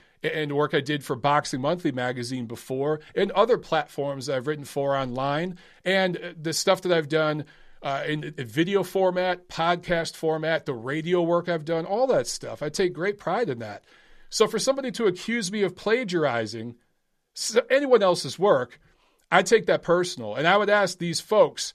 And work I did for Boxing Monthly magazine before, and other platforms I've written for online, and the stuff that I've done uh, in video format, podcast format, the radio work I've done, all that stuff. I take great pride in that. So, for somebody to accuse me of plagiarizing anyone else's work, I take that personal. And I would ask these folks